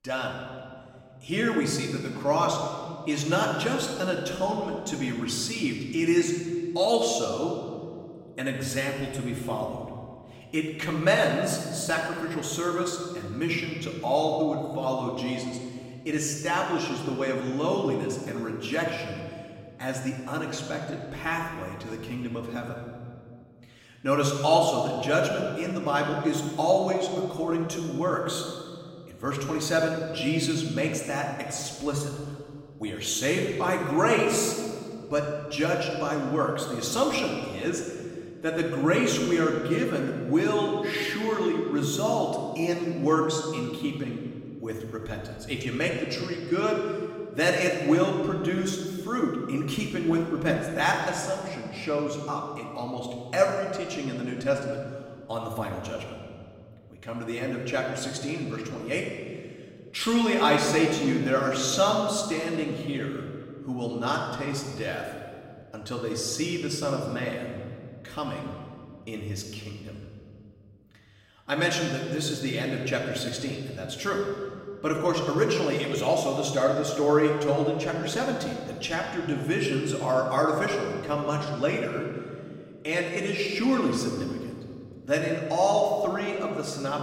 done here we see that the cross is not just an atonement to be received, it is also an example to be followed. It commends sacrificial service and mission to all who would follow Jesus. It establishes the way of lowliness and rejection as the unexpected pathway to the kingdom of heaven. Notice also that judgment in the Bible is always according to works. In verse 27, Jesus makes that explicit. We are saved by grace, but judged by works. The assumption is that the grace we are given will surely result in works in keeping with repentance. If you make the tree good, then it will produce fruit in keeping with repentance. That assumption shows up in almost every teaching in the New Testament on the final judgment. We come to the end of chapter 16 and verse 28. Truly, I say to you, there are some standing here who will not taste death until they see the Son of Man coming in his kingdom. I mentioned that this is the end of chapter 16, and that's true. But of course, originally it was also the start of the story told in chapter 17. The chapter divisions are artificial and come much later. And it is surely significant that in all three of the